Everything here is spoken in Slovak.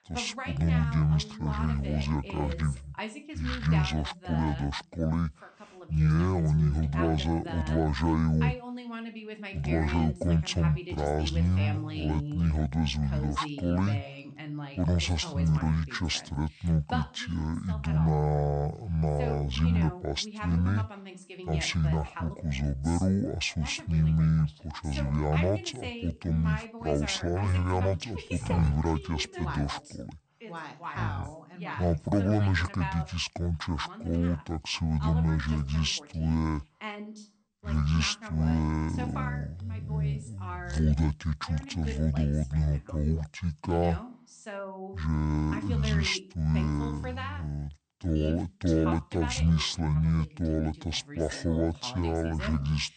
to si potom ľudia myslia, že ich vozia každý týždeň zo školy a do školy. Nie, oni ich odvážajú, odvážajú koncom prázdnin letných, odvezujú ich do školy. Potom sa s nimi rodičia stretnú, keď idú na, na zimné pastviny tam si ich na chvíľku zoberú a sú s nimi počas Vianoc a potom ich pravoslavný Vianoc a potom uh-huh. ich vrátia späť do školy. Uh-huh. No a problém je, že keď deti skončia školu, tak si uvedomia, že existuje, že existuje voda tečúca z vodovodného kohútika, že existuje toaleta v zmyslení, toaleta splachovacia, ale že